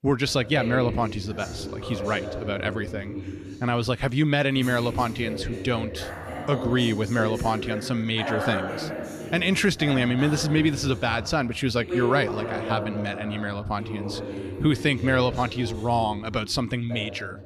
were just like, "Yeah, Merleau-Ponty the best. Like he's right about everything." And I was like, "Have you met any Merleau-Pontyans who don't agree with Merleau-Ponty on some major things?" And interestingly, I mean, this is maybe this is a bad sign, but she was like, "You're right. Like I haven't met any Merleau-Pontyans." Who think Mary ponty is wrong about something major